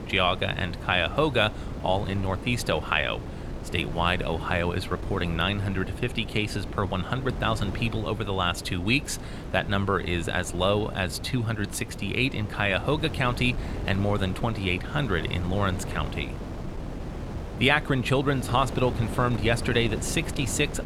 Geauga, and Cuyahoga, all in northeast Ohio. Statewide, Ohio is reporting 950 cases per 100,000 people over the last two weeks. That number is as low as 268 in Cuyahoga County and more than 2,800 in Lawrence County. The Akron Children's Hospital confirmed yesterday that 66